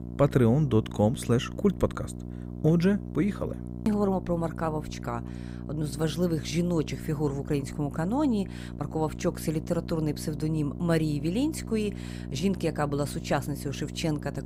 patreon.com дотком Отже, поїхали. Не говоримо про Марка Вовчка. Одну з важливих жіночих фігур в українському каноні Марко Вавчок – це літературний псевдонім Марії Вілінської, жінки, яка була сучасницею Шевченка та